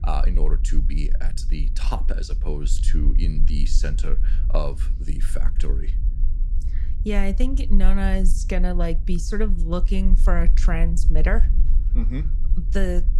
uh, in order to be at the top as opposed to in the center of the factory yeah i think nona is going to like be sort of looking for a transmitter mm-hmm. the